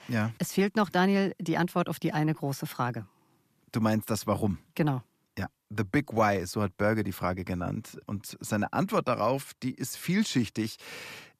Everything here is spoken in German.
ja. es fehlt noch, Daniel, die Antwort auf die eine große Frage. Du meinst das Warum? Genau. The Big Why, so hat Berger die Frage genannt. Und seine Antwort darauf, die ist vielschichtig.